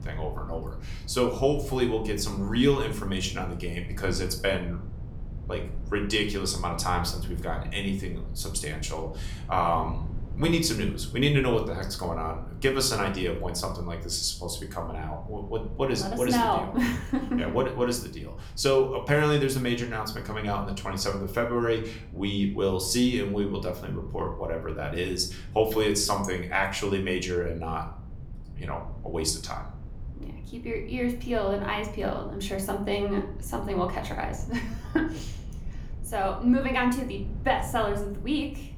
thing over and over so hopefully we'll get some real information on the game because it's been like ridiculous amount of time since we've gotten anything substantial um we need some news. We need to know what the heck's going on. Give us an idea of when something like this is supposed to be coming out. What what is what know. is the deal? yeah, what, what is the deal? So, apparently there's a major announcement coming out on the 27th of February. We will see and we will definitely report whatever that is. Hopefully it's something actually major and not, you know, a waste of time. Yeah, keep your ears peeled and eyes peeled. I'm sure something something will catch our eyes. sure. So, moving on to the best sellers of the week.